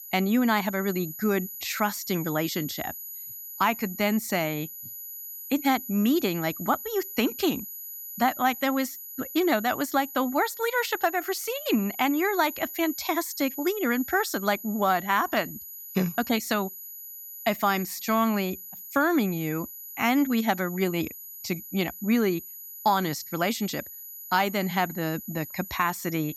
and you and I have a really good trusting relationship, I could then say, in that meeting, like what were you thinking that like that was you know that was like the worst leadership I've ever seen, and you're like a fantastic leader in person, like what happened? Mm-hmm. Okay, so if I'm strongly affirming you and we have a really to, you know, really honest relationship i then have the, the capacity